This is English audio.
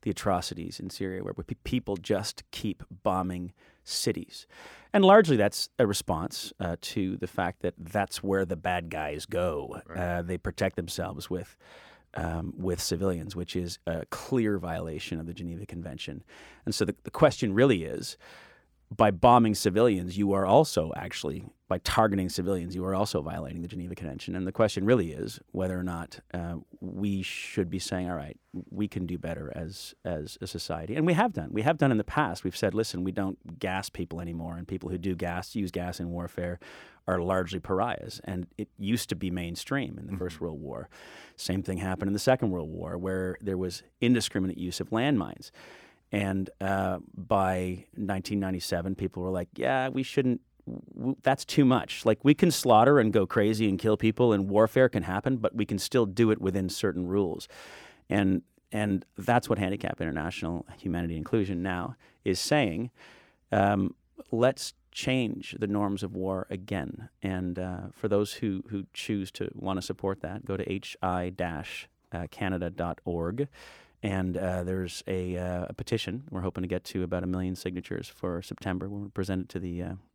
the atrocities in Syria, where people just keep bombing cities, and largely that's a response uh, to the fact that that's where the bad guys go. Right. Uh, they protect themselves with um, with civilians, which is a clear violation of the Geneva Convention. And so the the question really is by bombing civilians you are also actually by targeting civilians you are also violating the geneva convention and the question really is whether or not uh, we should be saying all right we can do better as as a society and we have done we have done in the past we've said listen we don't gas people anymore and people who do gas use gas in warfare are largely pariahs and it used to be mainstream in the mm-hmm. first world war same thing happened in the second world war where there was indiscriminate use of landmines and uh, by 1997, people were like, yeah, we shouldn't, w- that's too much. Like, we can slaughter and go crazy and kill people and warfare can happen, but we can still do it within certain rules. And, and that's what Handicap International Humanity Inclusion now is saying. Um, let's change the norms of war again. And uh, for those who, who choose to want to support that, go to hi-canada.org and uh, there's a, uh, a petition we're hoping to get to about a million signatures for September when we present it to the